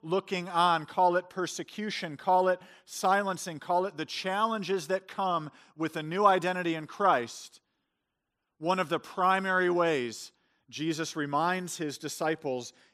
looking on, call it persecution, call it silencing, call it the challenges that come with a new identity in Christ. One of the primary ways Jesus reminds his disciples